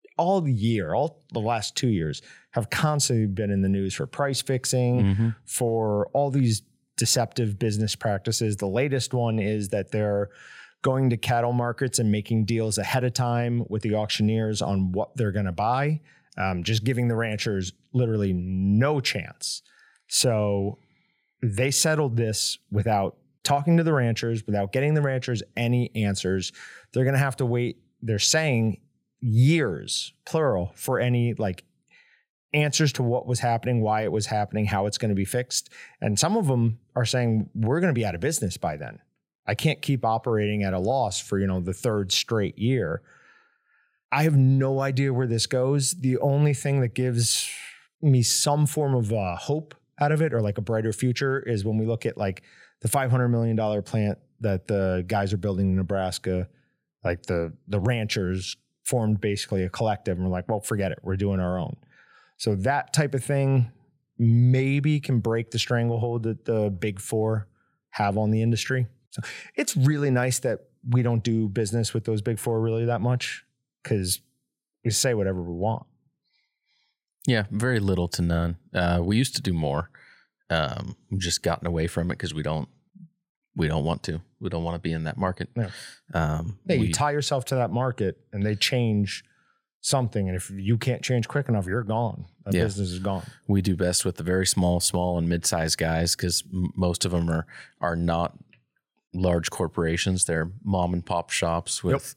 all the year all the last two years have constantly been in the news for price fixing mm-hmm. for all these deceptive business practices the latest one is that they're going to cattle markets and making deals ahead of time with the auctioneers on what they're going to buy um, just giving the ranchers literally no chance so they settled this without Talking to the ranchers without getting the ranchers any answers. They're going to have to wait, they're saying years, plural, for any like answers to what was happening, why it was happening, how it's going to be fixed. And some of them are saying, we're going to be out of business by then. I can't keep operating at a loss for, you know, the third straight year. I have no idea where this goes. The only thing that gives me some form of uh, hope. Out of it, or like a brighter future, is when we look at like the five hundred million dollar plant that the guys are building in Nebraska. Like the the ranchers formed basically a collective, and we're like, well, forget it, we're doing our own. So that type of thing maybe can break the stranglehold that the big four have on the industry. So it's really nice that we don't do business with those big four really that much because we say whatever we want. Yeah, very little to none. Uh, we used to do more. Um, we've just gotten away from it because we don't, we don't want to. We don't want to be in that market. Yeah, um, yeah we, you tie yourself to that market, and they change something. And if you can't change quick enough, you're gone. The yeah. business is gone. We do best with the very small, small, and mid-sized guys because m- most of them are, are not large corporations. They're mom-and-pop shops with